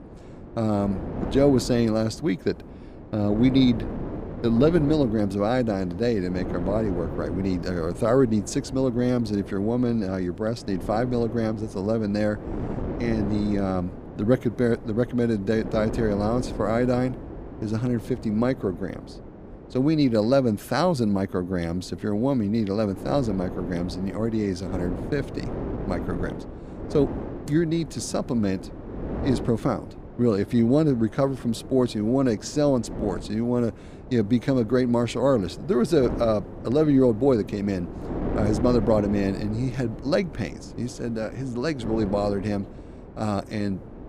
Um, Joe was saying last week that uh, we need 11 milligrams of iodine a day to make our body work right. We need our thyroid needs six milligrams, and if you're a woman, uh, your breasts need five milligrams. That's 11 there, and the, um, the, recom- the recommended de- dietary allowance for iodine is 150 micrograms. So we need eleven thousand micrograms. If you're a woman, you need eleven thousand micrograms, and the RDA is one hundred fifty micrograms. So your need to supplement is profound, really. If you want to recover from sports, you want to excel in sports, you want to you know, become a great martial artist. There was a eleven-year-old uh, boy that came in. Uh, his mother brought him in, and he had leg pains. He said uh, his legs really bothered him, uh, and